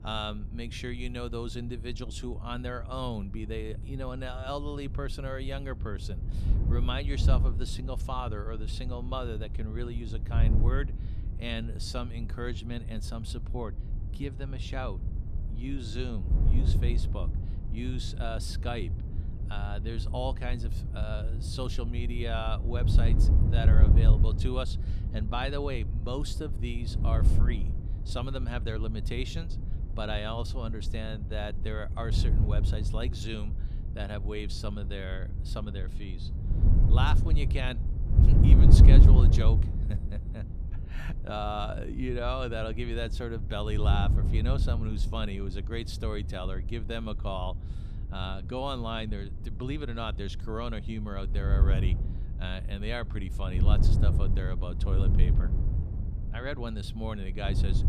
um, make sure you know those individuals who on their own be they you know an elderly person or a younger person remind yourself of the single father or the single mother that can really use a kind word and some encouragement and some support give them a shout use zoom use facebook use uh, skype uh, there's all kinds of uh, social media websites that are available to us and by the way most of these are free some of them have their limitations but i also understand that there are certain websites like zoom that have waived some of their some of their fees laugh when you can even schedule a joke uh, you know that'll give you that sort of belly laugh or if you know someone who's funny who's a great storyteller give them a call uh, go online. there believe it or not, there's corona humor out there already uh, and they are pretty funny. Lots of stuff out there about toilet paper. I read one this morning. the guy says